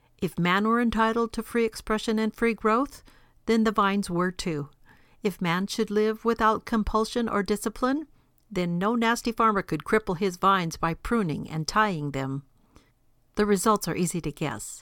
If man were entitled to free expression and free growth, then the vines were too. If man should live without compulsion or discipline, then no nasty farmer could cripple his vines by pruning and tying them. The results are easy to guess.